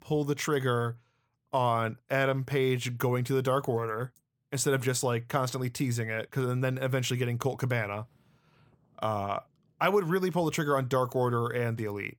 pull the trigger on Adam page going to the dark order instead of just like constantly teasing it. Cause and then eventually getting Colt Cabana, uh, I would really pull the trigger on Dark Order and the Elite.